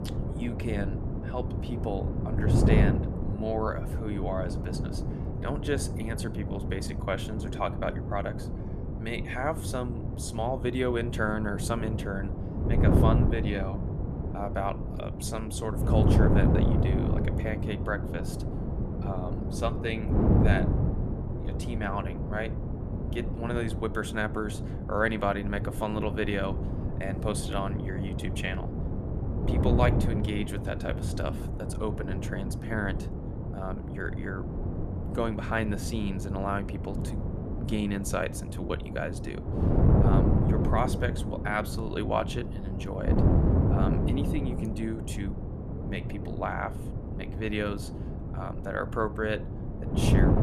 you can help people understand more of who you are as a business don't just answer people's basic questions or talk about your products may have some small video intern or some intern make a fun video about uh, some sort of culture event that you do like a pancake breakfast um, something that a team outing right Get one of these whippersnappers or anybody to make a fun little video and post it on your YouTube channel. People like to engage with that type of stuff. That's open and transparent. Um, you're you're going behind the scenes and allowing people to gain insights into what you guys do. Um, your prospects will absolutely watch it and enjoy it. Um, anything you can do to make people laugh, make videos um, that are appropriate, that share